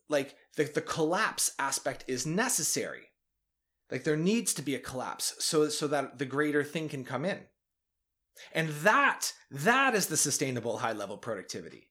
like the the collapse aspect is necessary like there needs to be a collapse so so that the greater thing can come in and that that is the sustainable high level productivity